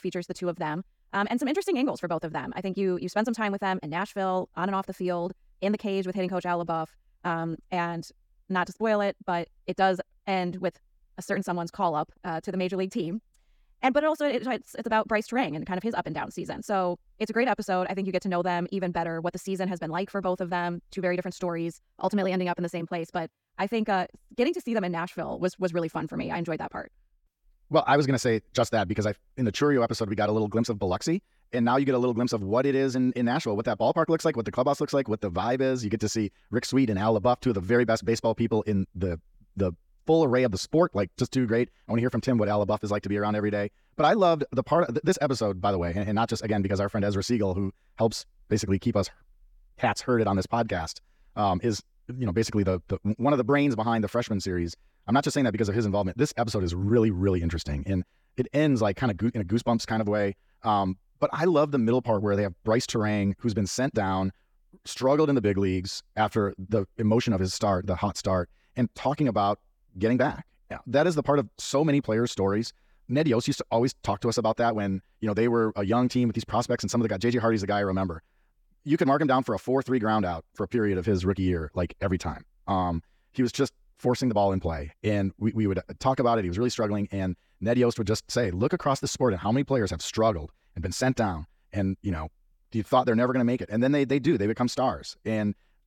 features the two of them um, and some interesting angles for both of them. I think you you spend some time with them in Nashville, on and off the field, in the cage with hitting coach Al LaBeouf. Um, And not to spoil it, but it does end with. A certain someone's call up uh, to the major league team, and but it also it, it's it's about Bryce Terang and kind of his up and down season. So it's a great episode. I think you get to know them even better. What the season has been like for both of them—two very different stories, ultimately ending up in the same place. But I think uh, getting to see them in Nashville was was really fun for me. I enjoyed that part. Well, I was going to say just that because I. In the Churio episode, we got a little glimpse of Biloxi. And now you get a little glimpse of what it is in, in Nashville, what that ballpark looks like, what the clubhouse looks like, what the vibe is. You get to see Rick Sweet and Al LaBeouf, two of the very best baseball people in the the full array of the sport. Like, just too great. I want to hear from Tim what Al LaBeouf is like to be around every day. But I loved the part of th- this episode, by the way, and, and not just again because our friend Ezra Siegel, who helps. Basically, keep us hats herded on this podcast um, is, you know, basically the the one of the brains behind the freshman series. I'm not just saying that because of his involvement. This episode is really, really interesting, and it ends like kind of go- in a goosebumps kind of way. Um, but I love the middle part where they have Bryce Terang, who's been sent down, struggled in the big leagues. After the emotion of his start, the hot start, and talking about getting back, yeah. that is the part of so many players' stories. Ned Yost used to always talk to us about that when you know they were a young team with these prospects, and some of the guys. JJ Hardy's the guy I remember. You could mark him down for a four-three ground out for a period of his rookie year, like every time. Um, he was just forcing the ball in play. And we we would talk about it. He was really struggling, and Ned Yost would just say, "Look across the sport, and how many players have struggled and been sent down, and you know, you thought they're never going to make it, and then they they do. They become stars." And